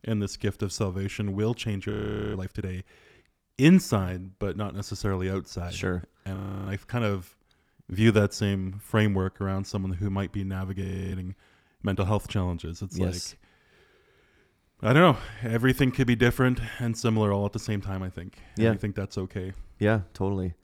and this gift of salvation will change your life today, inside but not necessarily outside. Sure. And I kind of view that same framework around someone who might be navigating mental health challenges. It's yes. like I don't know. Everything could be different and similar all at the same time. I think. And yeah. I think that's okay. Yeah. Totally.